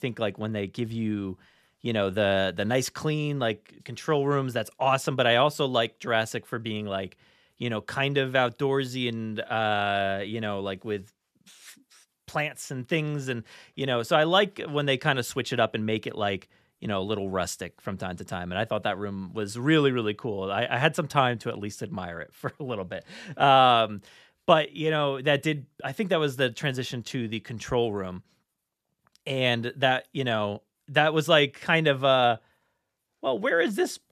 think like when they give you, you know, the the nice, clean like control rooms, that's awesome. But I also like Jurassic for being like, you know, kind of outdoorsy and uh, you know, like with f- f- plants and things and you know, so I like when they kind of switch it up and make it like you know, a little rustic from time to time, and I thought that room was really, really cool. I, I had some time to at least admire it for a little bit. Um, But you know, that did. I think that was the transition to the control room, and that you know, that was like kind of a. Well, where is this